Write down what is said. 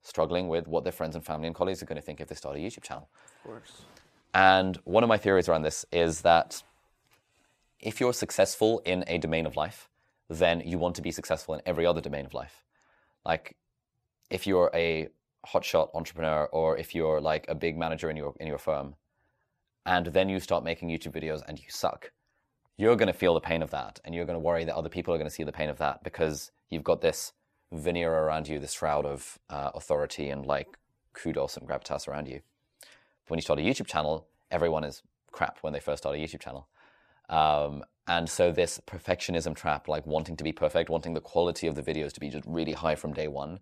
struggling with what their friends and family and colleagues are going to think if they start a YouTube channel. Of course. And one of my theories around this is that if you're successful in a domain of life, then you want to be successful in every other domain of life. Like if you're a Hotshot entrepreneur, or if you're like a big manager in your in your firm, and then you start making YouTube videos and you suck, you're going to feel the pain of that, and you're going to worry that other people are going to see the pain of that because you've got this veneer around you, this shroud of uh, authority and like kudos and gravitas around you. When you start a YouTube channel, everyone is crap when they first start a YouTube channel, um, and so this perfectionism trap, like wanting to be perfect, wanting the quality of the videos to be just really high from day one